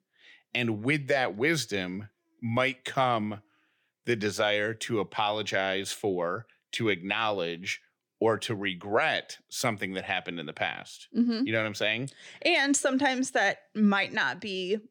and with that wisdom might come the desire to apologize for to acknowledge or to regret something that happened in the past. Mm-hmm. You know what I'm saying? And sometimes that might not be